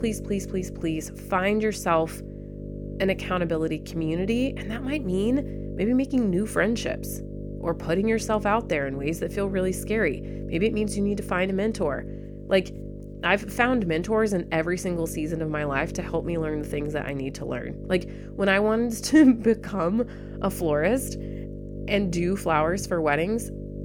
please please please find yourself an accountability community and that might mean maybe making new friendships or putting yourself out there in ways that feel really scary. Maybe it means you need to find a mentor. Like I've found mentors in every single season of my life to help me learn the things that I need to learn. Like when I wanted to become a florist and do flowers for weddings,